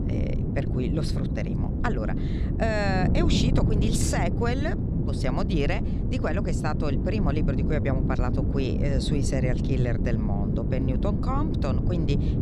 eh, per cui lo sfrutteremo. Allora, eh, è uscito quindi il sequel possiamo dire di quello che è stato il primo libro di cui abbiamo parlato qui eh, sui serial killer del mondo per Newton Compton, quindi